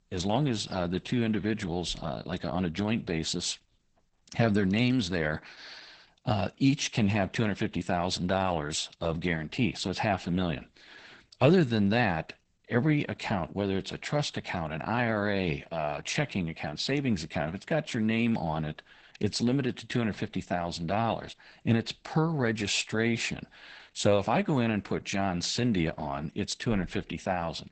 As long as uh, the two individuals, uh, like on a joint basis, have their names there, uh, each can have $250,000 of guarantee. So it's half a million. Other than that, every account, whether it's a trust account, an IRA uh, checking account, savings account, if it's got your name on it, it's limited to $250,000. and it's per registration. So if I go in and put John Scindia on, it's two hundred fifty thousand.